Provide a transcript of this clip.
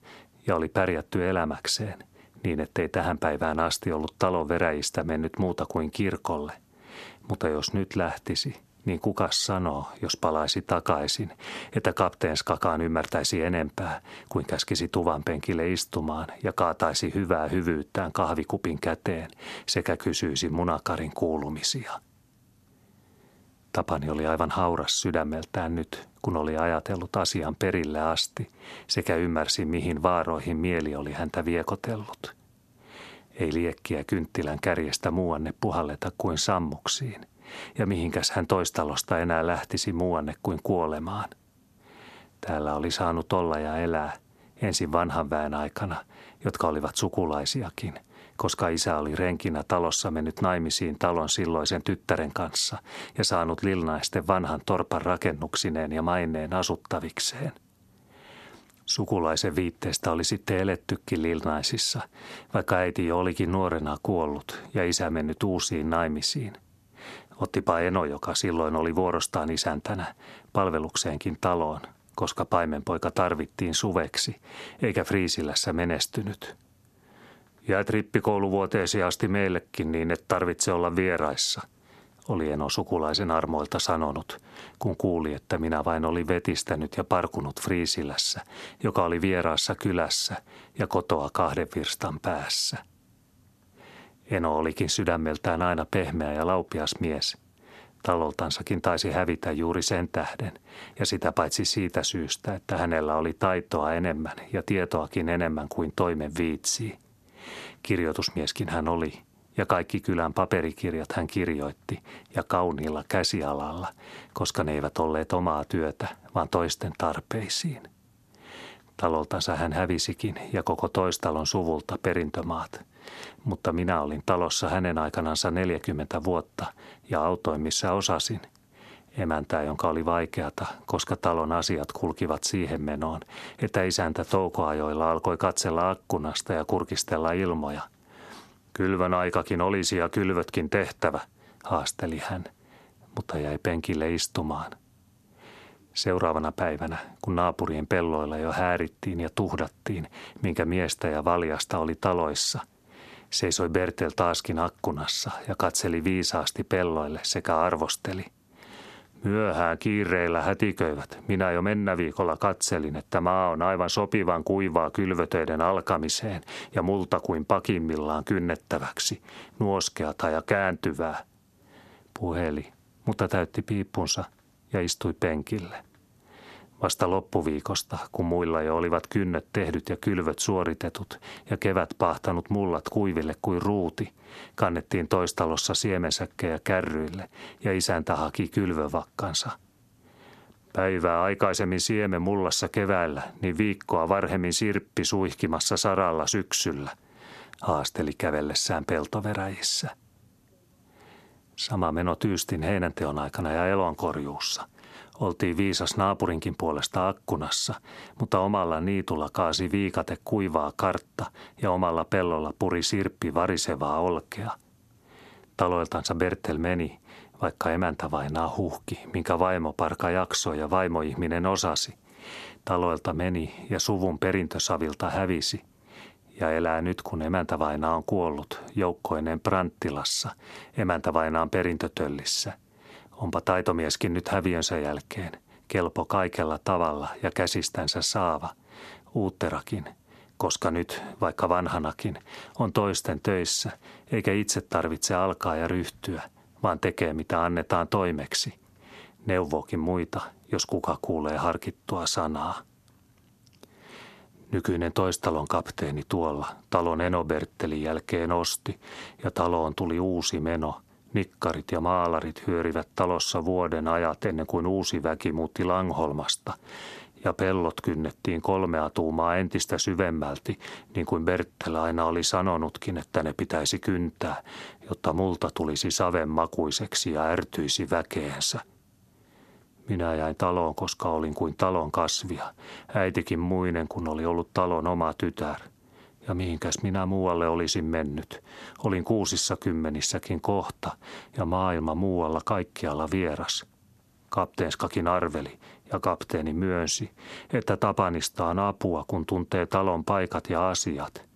ja oli pärjätty elämäkseen, niin ettei tähän päivään asti ollut talonveräistä mennyt muuta kuin kirkolle, mutta jos nyt lähtisi... Niin kukas sanoo, jos palaisi takaisin, että kapteenskakaan ymmärtäisi enempää, kuin käskisi tuvan penkille istumaan ja kaataisi hyvää hyvyyttään kahvikupin käteen sekä kysyisi munakarin kuulumisia. Tapani oli aivan hauras sydämeltään nyt, kun oli ajatellut asian perille asti sekä ymmärsi, mihin vaaroihin mieli oli häntä viekotellut. Ei liekkiä kynttilän kärjestä muuanne puhalleta kuin sammuksiin ja mihinkäs hän toistalosta enää lähtisi muuanne kuin kuolemaan. Täällä oli saanut olla ja elää ensin vanhan väen aikana, jotka olivat sukulaisiakin, koska isä oli renkinä talossa mennyt naimisiin talon silloisen tyttären kanssa ja saanut lilnaisten vanhan torpan rakennuksineen ja maineen asuttavikseen. Sukulaisen viitteestä oli sitten elettykin Lilnaisissa, vaikka äiti jo olikin nuorena kuollut ja isä mennyt uusiin naimisiin ottipa Eno, joka silloin oli vuorostaan isäntänä, palvelukseenkin taloon, koska paimenpoika tarvittiin suveksi, eikä Friisilässä menestynyt. Jää trippikouluvuoteesi asti meillekin niin, et tarvitse olla vieraissa, oli Eno sukulaisen armoilta sanonut, kun kuuli, että minä vain olin vetistänyt ja parkunut Friisilässä, joka oli vieraassa kylässä ja kotoa kahden virstan päässä. Eno olikin sydämeltään aina pehmeä ja laupias mies. Taloltansakin taisi hävitä juuri sen tähden, ja sitä paitsi siitä syystä, että hänellä oli taitoa enemmän ja tietoakin enemmän kuin toimen viitsi. Kirjoitusmieskin hän oli, ja kaikki kylän paperikirjat hän kirjoitti, ja kauniilla käsialalla, koska ne eivät olleet omaa työtä, vaan toisten tarpeisiin. Taloltansa hän hävisikin, ja koko toistalon suvulta perintömaat, mutta minä olin talossa hänen aikanaansa 40 vuotta ja autoin missä osasin. Emäntä, jonka oli vaikeata, koska talon asiat kulkivat siihen menoon, että isäntä toukoajoilla alkoi katsella akkunasta ja kurkistella ilmoja. Kylvön aikakin olisi ja kylvötkin tehtävä, haasteli hän, mutta jäi penkille istumaan. Seuraavana päivänä, kun naapurien pelloilla jo häärittiin ja tuhdattiin, minkä miestä ja valjasta oli taloissa, seisoi Bertel taaskin akkunassa ja katseli viisaasti pelloille sekä arvosteli. Myöhään kiireillä hätiköivät. Minä jo mennä viikolla katselin, että maa on aivan sopivan kuivaa kylvötöiden alkamiseen ja multa kuin pakimmillaan kynnettäväksi, nuoskeata ja kääntyvää. Puheli, mutta täytti piippunsa ja istui penkille. Vasta loppuviikosta, kun muilla jo olivat kynnöt tehdyt ja kylvöt suoritetut ja kevät pahtanut mullat kuiville kuin ruuti, kannettiin toistalossa siemensäkkejä kärryille ja isäntä haki kylvövakkansa. Päivää aikaisemmin sieme mullassa keväällä, niin viikkoa varhemmin sirppi suihkimassa saralla syksyllä, haasteli kävellessään peltoveräissä. Sama meno tyystin heinänteon aikana ja elonkorjuussa. Oltiin viisas naapurinkin puolesta akkunassa, mutta omalla niitulla kaasi viikate kuivaa kartta ja omalla pellolla puri sirppi varisevaa olkea. Taloiltansa Bertel meni, vaikka emäntä vainaa huhki, minkä vaimo parka jaksoi ja vaimo ihminen osasi. Taloilta meni ja suvun perintösavilta hävisi. Ja elää nyt, kun emäntävaina on kuollut, joukkoinen Pranttilassa, emäntävainaan perintötöllissä, Onpa taitomieskin nyt häviönsä jälkeen, kelpo kaikella tavalla ja käsistänsä saava, uutterakin, koska nyt, vaikka vanhanakin, on toisten töissä, eikä itse tarvitse alkaa ja ryhtyä, vaan tekee mitä annetaan toimeksi. Neuvookin muita, jos kuka kuulee harkittua sanaa. Nykyinen toistalon kapteeni tuolla talon enobertelin jälkeen osti ja taloon tuli uusi meno. Nikkarit ja maalarit hyörivät talossa vuoden ajat ennen kuin uusi väki muutti Langholmasta, ja pellot kynnettiin kolmea tuumaa entistä syvemmälti, niin kuin Berttelä aina oli sanonutkin, että ne pitäisi kyntää, jotta multa tulisi saven ja ärtyisi väkeensä. Minä jäin taloon, koska olin kuin talon kasvia, äitikin muinen, kun oli ollut talon oma tytär, ja mihinkäs minä muualle olisin mennyt – Olin kuusissa kymmenissäkin kohta, ja maailma muualla kaikkialla vieras. Kapteenskakin arveli, ja kapteeni myönsi, että tapanista on apua, kun tuntee talon paikat ja asiat.